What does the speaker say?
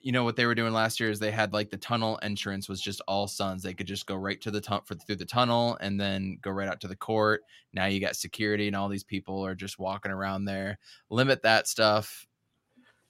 you know what they were doing last year is they had like the tunnel entrance was just all suns. They could just go right to the top for through the tunnel and then go right out to the court. Now you got security, and all these people are just walking around there. Limit that stuff.